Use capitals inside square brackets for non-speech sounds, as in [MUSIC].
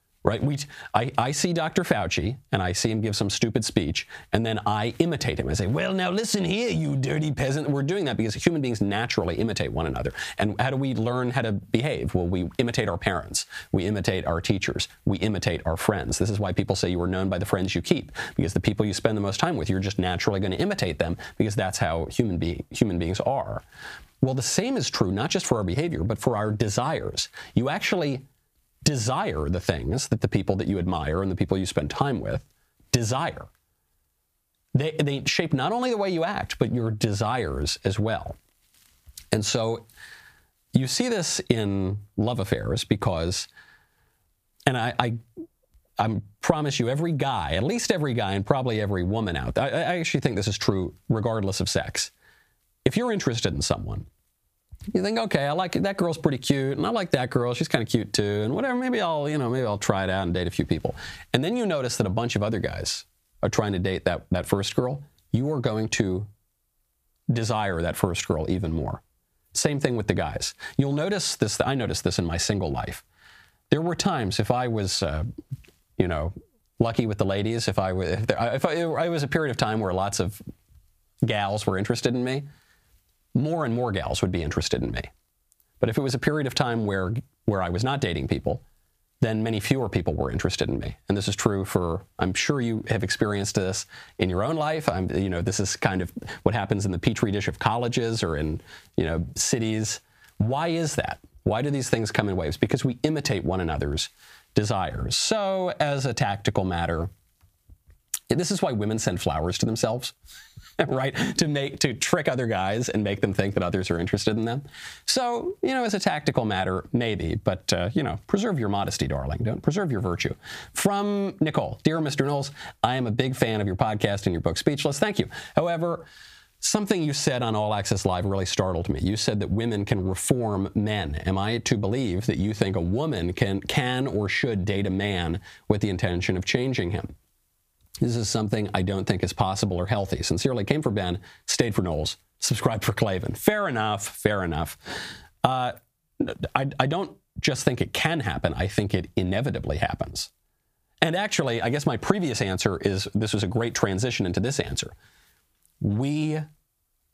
right we I, I see dr fauci and i see him give some stupid speech and then i imitate him i say well now listen here you dirty peasant we're doing that because human beings naturally imitate one another and how do we learn how to behave well we imitate our parents we imitate our teachers we imitate our friends this is why people say you are known by the friends you keep because the people you spend the most time with you're just naturally going to imitate them because that's how human be- human beings are well the same is true not just for our behavior but for our desires you actually desire the things that the people that you admire and the people you spend time with desire they, they shape not only the way you act but your desires as well And so you see this in love affairs because and I I I'm promise you every guy at least every guy and probably every woman out there I, I actually think this is true regardless of sex if you're interested in someone, you think, okay, I like That girl's pretty cute. And I like that girl. She's kind of cute too. And whatever, maybe I'll, you know, maybe I'll try it out and date a few people. And then you notice that a bunch of other guys are trying to date that, that first girl. You are going to desire that first girl even more. Same thing with the guys. You'll notice this. I noticed this in my single life. There were times if I was, uh, you know, lucky with the ladies, if I, was, if there, if I it was a period of time where lots of gals were interested in me. More and more gals would be interested in me. But if it was a period of time where, where I was not dating people, then many fewer people were interested in me. And this is true for I'm sure you have experienced this in your own life. I'm, you know this is kind of what happens in the petri dish of colleges or in you know, cities. Why is that? Why do these things come in waves? Because we imitate one another's desires. So as a tactical matter, this is why women send flowers to themselves. [LAUGHS] right to make to trick other guys and make them think that others are interested in them. So you know, as a tactical matter, maybe. But uh, you know, preserve your modesty, darling. Don't preserve your virtue. From Nicole, dear Mr. Knowles, I am a big fan of your podcast and your book, Speechless. Thank you. However, something you said on All Access Live really startled me. You said that women can reform men. Am I to believe that you think a woman can can or should date a man with the intention of changing him? This is something I don't think is possible or healthy. Sincerely came for Ben, stayed for Knowles, subscribed for Claven. Fair enough, fair enough. Uh, I, I don't just think it can happen, I think it inevitably happens. And actually, I guess my previous answer is this was a great transition into this answer. We